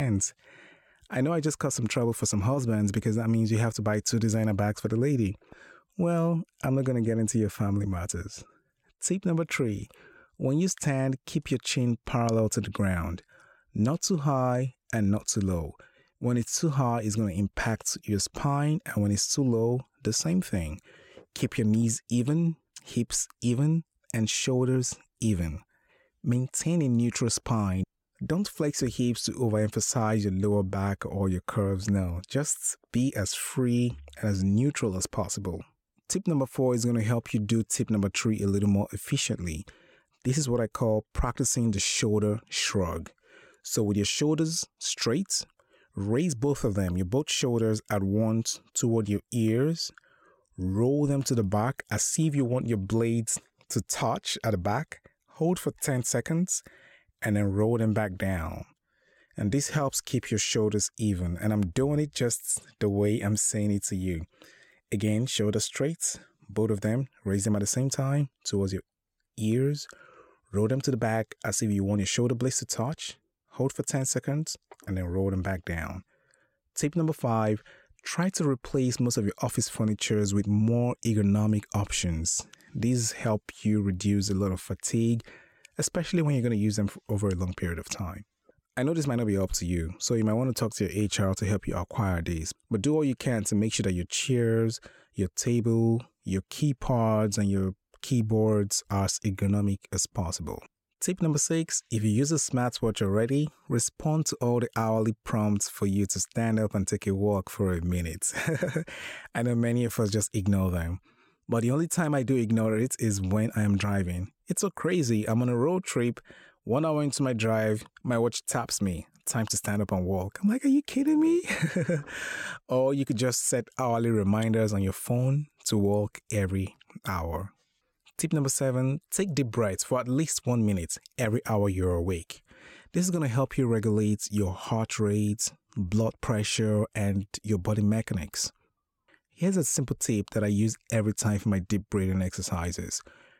I know I just caused some trouble for some husbands because that means you have to buy two designer bags for the lady. Well, I'm not going to get into your family matters. Tip number three: when you stand, keep your chin parallel to the ground, not too high and not too low. When it's too high, it's gonna impact your spine. And when it's too low, the same thing. Keep your knees even, hips even, and shoulders even. Maintain a neutral spine. Don't flex your hips to overemphasize your lower back or your curves. No, just be as free and as neutral as possible. Tip number four is gonna help you do tip number three a little more efficiently. This is what I call practicing the shoulder shrug. So, with your shoulders straight, Raise both of them, your both shoulders at once toward your ears. Roll them to the back as if you want your blades to touch at the back. Hold for 10 seconds and then roll them back down. And this helps keep your shoulders even. And I'm doing it just the way I'm saying it to you. Again, shoulders straight, both of them. Raise them at the same time towards your ears. Roll them to the back as if you want your shoulder blades to touch. Hold for 10 seconds. And then roll them back down. Tip number five try to replace most of your office furniture with more ergonomic options. These help you reduce a lot of fatigue, especially when you're going to use them for over a long period of time. I know this might not be up to you, so you might want to talk to your HR to help you acquire these, but do all you can to make sure that your chairs, your table, your keypads, and your keyboards are as ergonomic as possible. Tip number six, if you use a smartwatch already, respond to all the hourly prompts for you to stand up and take a walk for a minute. I know many of us just ignore them. But the only time I do ignore it is when I am driving. It's so crazy. I'm on a road trip, one hour into my drive, my watch taps me. Time to stand up and walk. I'm like, are you kidding me? or you could just set hourly reminders on your phone to walk every hour. Tip number seven, take deep breaths for at least one minute every hour you're awake. This is going to help you regulate your heart rate, blood pressure, and your body mechanics. Here's a simple tip that I use every time for my deep breathing exercises